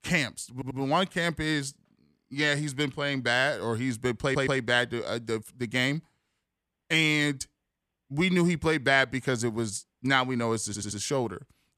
Camps. But well, one camp is, yeah, he's been playing bad, or he's been played bad the, uh, the the game, and we knew he played bad because it was. Now we know it's the shoulder.